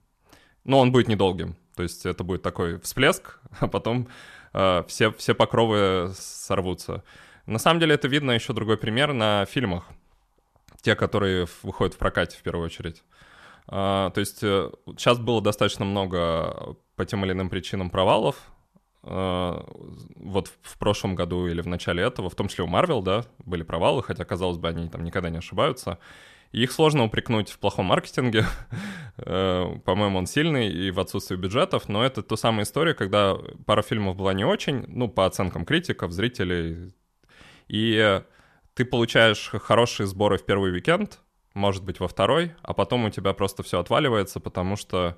Но он будет недолгим. То есть это будет такой всплеск, а потом э, все, все покровы сорвутся. На самом деле это видно еще другой пример на фильмах, те, которые выходят в прокате в первую очередь. Э, то есть сейчас было достаточно много по тем или иным причинам провалов. Э, вот в, в прошлом году или в начале этого, в том числе у Марвел, да, были провалы, хотя, казалось бы, они там никогда не ошибаются. Их сложно упрекнуть в плохом маркетинге. По-моему, он сильный и в отсутствии бюджетов. Но это та самая история, когда пара фильмов была не очень, ну, по оценкам критиков, зрителей. И ты получаешь хорошие сборы в первый уикенд, может быть, во второй, а потом у тебя просто все отваливается, потому что